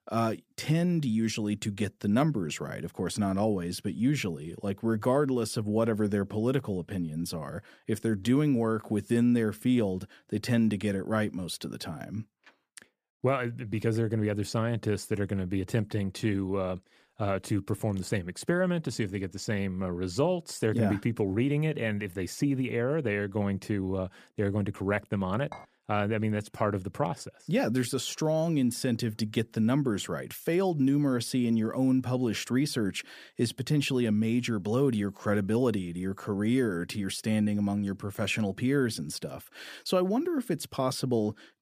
Uh, tend usually to get the numbers right. Of course, not always, but usually, like regardless of whatever their political opinions are, if they're doing work within their field, they tend to get it right most of the time. Well, because there are going to be other scientists that are going to be attempting to uh, uh, to perform the same experiment to see if they get the same uh, results. There are going yeah. to be people reading it, and if they see the error, they are going to uh, they are going to correct them on it. Uh, i mean that's part of the process yeah there's a strong incentive to get the numbers right failed numeracy in your own published research is potentially a major blow to your credibility to your career to your standing among your professional peers and stuff so i wonder if it's possible